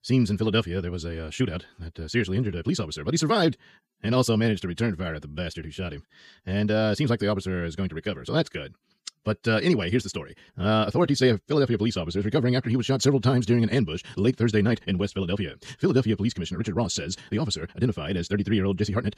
Seems in Philadelphia there was a uh, shootout that uh, seriously injured a police officer, but he survived and also managed to return fire at the bastard who shot him. And uh it seems like the officer is going to recover. So that's good. But uh, anyway, here's the story. Uh, authorities say a Philadelphia police officer is recovering after he was shot several times during an ambush late Thursday night in West Philadelphia. Philadelphia Police Commissioner Richard Ross says the officer, identified as 33-year-old Jesse Hartnett,